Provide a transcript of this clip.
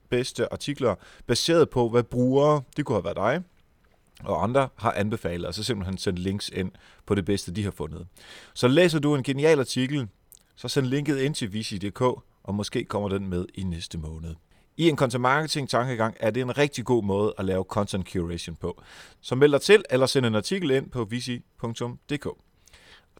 bedste artikler baseret på, hvad brugere, det kunne have været dig og andre, har anbefalet. Og så altså simpelthen sendt links ind på det bedste, de har fundet. Så læser du en genial artikel, så send linket ind til visi.dk, og måske kommer den med i næste måned i en content marketing tankegang er det en rigtig god måde at lave content curation på. Så meld dig til eller send en artikel ind på visi.dk.